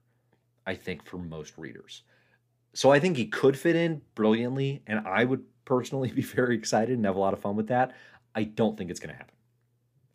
I think, for most readers. So I think he could fit in brilliantly, and I would personally be very excited and have a lot of fun with that. I don't think it's gonna happen.